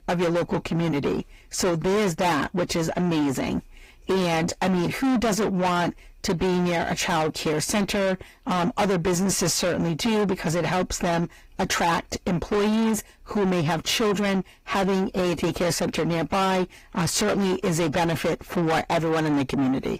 of your local community. So, there's that, which is amazing. And I mean, who doesn't want to be near a child care center? Um, other businesses certainly do because it helps them attract employees who may have children. Having a daycare center nearby uh, certainly is a benefit for everyone in the community.